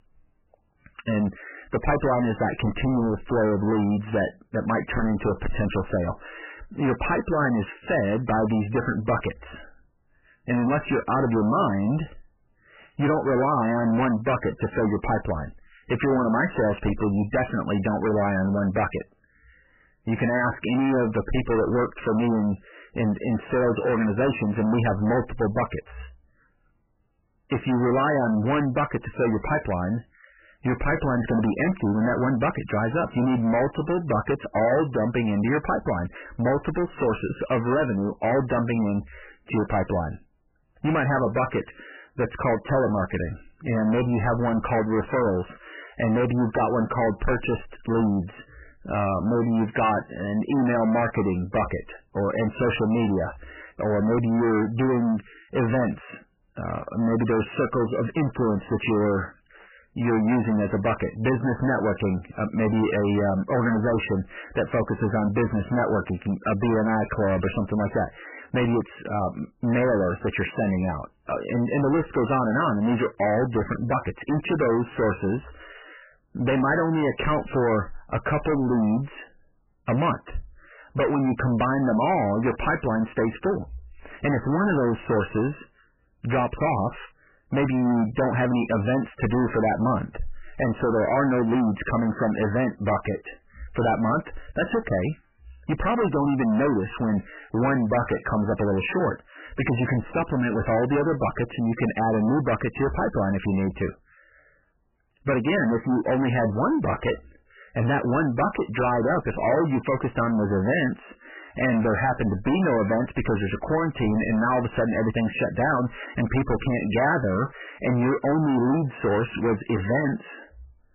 And the pipeline is that continual flow of leads that, that might turn into a potential sale. Your pipeline is fed by these different buckets. And unless you're out of your mind, you don't rely on one bucket to fill your pipeline. If you're one of my salespeople, you definitely don't rely on one bucket. You can ask any of the people that worked for me in, in, in sales organizations, and we have multiple buckets. If you rely on one bucket to fill your pipeline, your pipeline is going to be empty when that one bucket dries up. You need multiple buckets all dumping into your pipeline. Multiple sources of revenue all dumping in to your pipeline. You might have a bucket that's called telemarketing, and maybe you have one called referrals, and maybe you've got one called purchased leads. Uh, maybe you've got an email marketing bucket, or and social media, or maybe you're doing events. Uh, maybe there are circles of influence that you're you're using as a bucket business networking uh, maybe a um, organization that focuses on business networking a bni club or something like that maybe it's uh, mailers that you're sending out uh, and, and the list goes on and on and these are all different buckets each of those sources they might only account for a couple leads a month but when you combine them all your pipeline stays full and if one of those sources drops off maybe you don't have any events to do for that month and so there are no leads coming from event bucket for that month that's okay you probably don't even notice when one bucket comes up a little short because you can supplement with all the other buckets and you can add a new bucket to your pipeline if you need to but again if you only had one bucket and that one bucket dried up if all you focused on was events and there happened to be no events because there's a quarantine and now all of a sudden everything's shut down and people can't gather and your only lead source was events